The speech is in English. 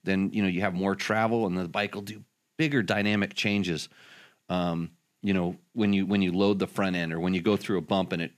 then you know you have more travel, and the bike will do bigger dynamic changes. Um, you know, when you when you load the front end or when you go through a bump and it